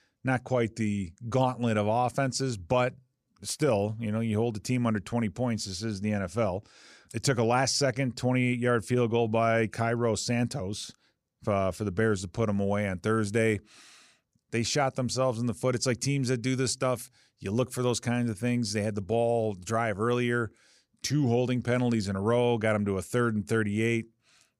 Not quite the gauntlet of offenses, but still, you know, you hold the team under twenty points. This is the NFL. It took a last-second twenty-eight-yard field goal by Cairo Santos uh, for the Bears to put them away on Thursday they shot themselves in the foot it's like teams that do this stuff you look for those kinds of things they had the ball drive earlier two holding penalties in a row got them to a third and 38